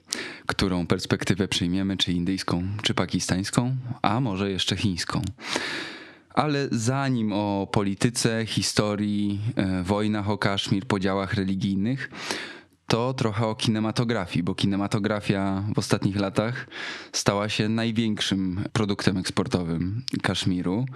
którą perspektywę przyjmiemy, czy indyjską, czy pakistańską, a może jeszcze chińską. Ale zanim o polityce, historii, e, wojnach o Kaszmir, podziałach religijnych to trochę o kinematografii, bo kinematografia w ostatnich latach stała się największym produktem eksportowym Kaszmiru.